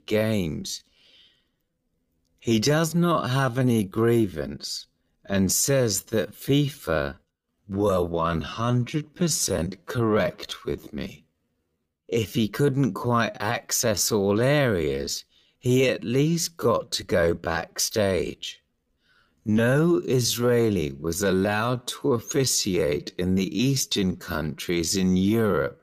games. He does not have any grievance and says that FIFA were 100% correct with me. If he couldn't quite access all areas, he at least got to go backstage. No Israeli was allowed to officiate in the Eastern countries in